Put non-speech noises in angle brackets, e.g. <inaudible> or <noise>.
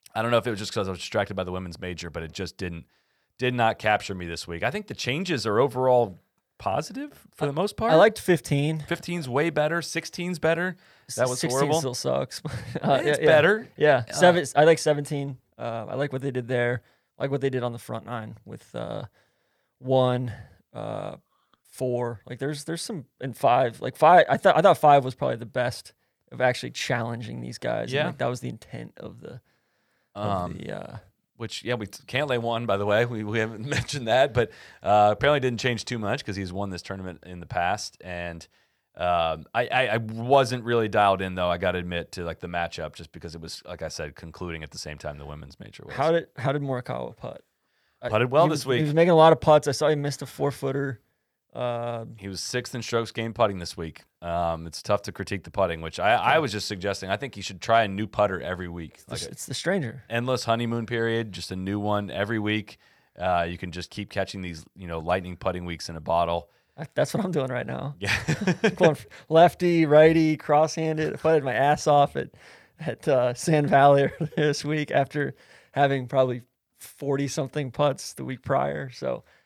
I don't know if it was just cuz I was distracted by the women's major but it just didn't didn't capture me this week. I think the changes are overall positive for I, the most part. I liked 15. 15's way better. 16's better. That was 16 horrible. 16 still sucks. <laughs> it's uh, yeah, yeah. better. Yeah. Uh, 7 I like 17. Uh, I like what they did there. I like what they did on the front nine with uh, 1 uh, 4 like there's there's some and 5. Like 5 I thought I thought 5 was probably the best. Of actually challenging these guys, I yeah, that was the intent of the, of um, the, uh... which yeah we can't lay one by the way we, we haven't mentioned that but uh, apparently didn't change too much because he's won this tournament in the past and uh, I, I, I wasn't really dialed in though I got to admit to like the matchup just because it was like I said concluding at the same time the women's major was how did how did Morikawa put putted well, I, well this was, week he was making a lot of putts I saw he missed a four footer uh, he was sixth in strokes game putting this week. Um, it's tough to critique the putting which I, yeah. I was just suggesting i think you should try a new putter every week it's the, like it's the stranger endless honeymoon period just a new one every week uh, you can just keep catching these you know lightning putting weeks in a bottle that's what i'm doing right now yeah <laughs> <laughs> lefty righty crosshanded i putted my ass off at, at uh, sand valley this week after having probably 40 something putts the week prior so